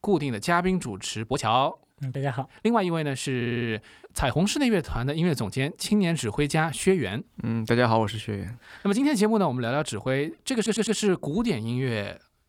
固定的嘉宾主持博乔，嗯，大家好；另外一位呢是彩虹室内乐团的音乐总监、青年指挥家薛元，嗯，大家好，我是薛元。那么今天的节目呢，我们聊聊指挥，这个是古典音乐。